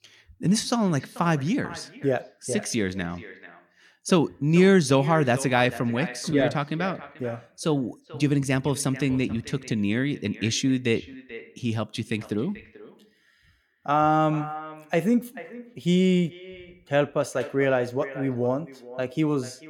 And this is all in like five years. Yeah. Six yeah. years now. So Nir Zohar, that's a guy from Wix who yeah. you're talking about? Yeah. So do you have an example of something that you took to near an issue that he helped you think through? Um, I think he helped us like realize what we want. Like he was